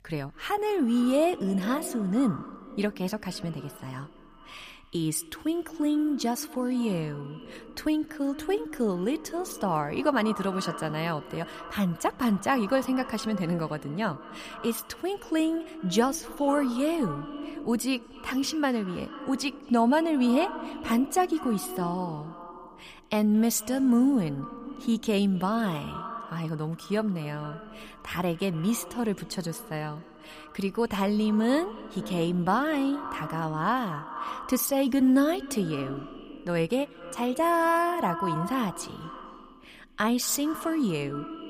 그래요. 하늘 위의 은하수는 이렇게 해석하시면 되겠어요. Is twinkling just for you? Twinkle, twinkle, little star. 이거 많이 들어보셨잖아요. 어때요? 반짝반짝 이걸 생각하시면 되는 거거든요. Is twinkling just for you? 오직 당신만을 위해, 오직 너만을 위해 반짝이고 있어. And Mr. Moon, he came by. 아 이거 너무 귀엽네요. 달에게 미스터를 붙여줬어요. 그리고 달림은 he came by 다가와 to say goodnight to you 너에게 잘 자라고 인사하지 i sing for you